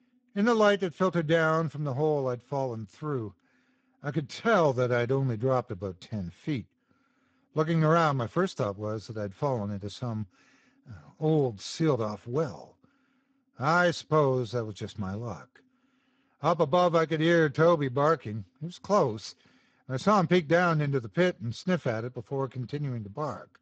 In the light that filtered down from the hole I'd fallen through, I could tell that I'd only dropped about ten feet. Looking around, my first thought was that I'd fallen into some old sealed off well. I suppose that was just my luck. Up above I could hear Toby barking-he was close-and I saw him peek down into the pit and sniff at it before continuing to bark.